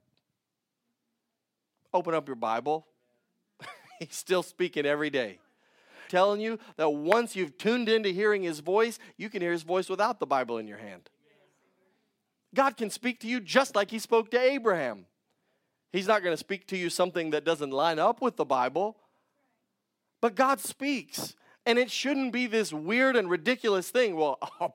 Open up your Bible. He's still speaking every day, telling you that once you 've tuned into hearing his voice, you can hear his voice without the Bible in your hand. God can speak to you just like he spoke to Abraham he 's not going to speak to you something that doesn't line up with the Bible, but God speaks, and it shouldn 't be this weird and ridiculous thing well oh,